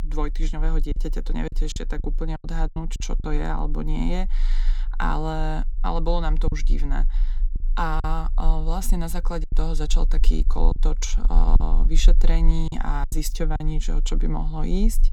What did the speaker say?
dvojtyžňového dieťa to neviete ešte tak úplne odhadnúť, čo to je alebo nie je, ale, ale bolo nám to už divné. A, a vlastne na základe toho začal taký kolotoč a, vyšetrení a zisťovaní, že o čo by mohlo ísť.